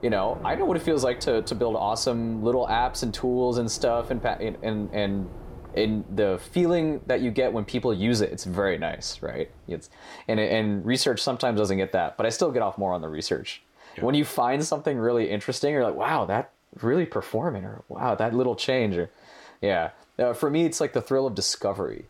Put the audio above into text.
You know, I know what it feels like to, to build awesome little apps and tools and stuff, and and and, and the feeling that you get when people use it—it's very nice, right? It's, and and research sometimes doesn't get that, but I still get off more on the research. Yeah. When you find something really interesting, you're like, "Wow, that really performing," or "Wow, that little change." Or, yeah, now, for me, it's like the thrill of discovery.